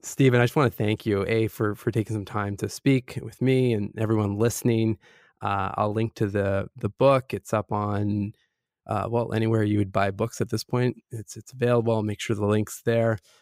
Stephen. I just want to thank you, a for for taking some time to speak with me and everyone listening. Uh, I'll link to the the book. It's up on uh, well anywhere you would buy books at this point. It's it's available. I'll make sure the link's there.